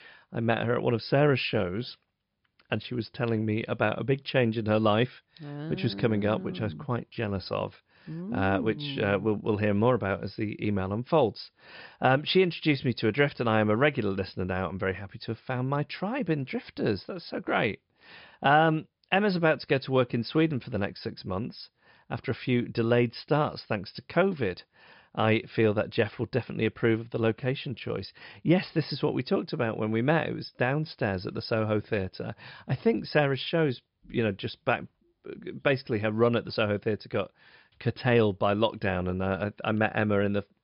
I met her at one of Sarah's shows. And she was telling me about a big change in her life, which was coming up, which I was quite jealous of, uh, which uh, we'll, we'll hear more about as the email unfolds. Um, she introduced me to a drift, and I am a regular listener now. I'm very happy to have found my tribe in drifters. That's so great. Um, Emma's about to go to work in Sweden for the next six months after a few delayed starts thanks to COVID. I feel that Jeff will definitely approve of the location choice. Yes, this is what we talked about when we met. It was downstairs at the Soho Theatre. I think Sarah's shows, you know, just back, basically her run at the Soho Theatre got curtailed by lockdown. And uh, I met Emma in the